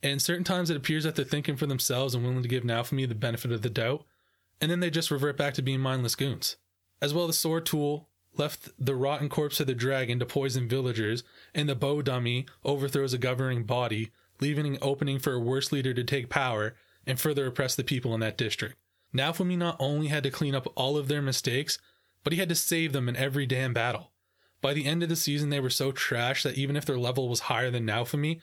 And certain times it appears that they're thinking for themselves and willing to give Nafime the benefit of the doubt. And then they just revert back to being mindless goons. As well, the sword tool left the rotten corpse of the dragon to poison villagers, and the bow dummy overthrows a governing body, leaving an opening for a worse leader to take power and further oppress the people in that district. Naufami not only had to clean up all of their mistakes, but he had to save them in every damn battle. By the end of the season, they were so trash that even if their level was higher than Naufami,